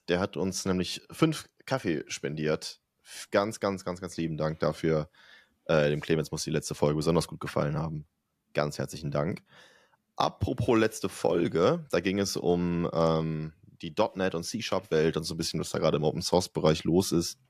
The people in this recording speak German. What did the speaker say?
Der hat uns nämlich fünf Kaffee spendiert. Ganz, ganz, ganz, ganz lieben Dank dafür. Äh, dem Clemens muss die letzte Folge besonders gut gefallen haben. Ganz herzlichen Dank. Apropos letzte Folge, da ging es um ähm, die .NET und C-Sharp-Welt und so ein bisschen, was da gerade im Open-Source-Bereich los ist.